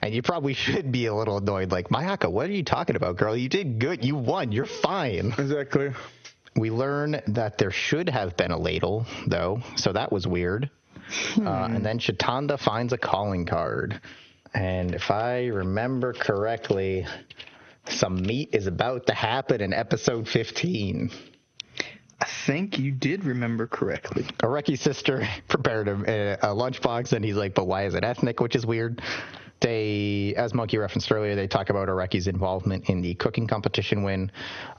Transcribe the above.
And you probably should be a little annoyed like Mayaka, what are you talking about, girl? You did good. You won. You're fine. Exactly. We learn that there should have been a ladle though. So that was weird. Hmm. Uh, and then Shatanda finds a calling card. And if I remember correctly some meat is about to happen in episode 15. I think you did remember correctly. Areki's sister prepared a, a lunchbox, and he's like, but why is it ethnic, which is weird. They, as Monkey referenced earlier, they talk about Areki's involvement in the cooking competition win,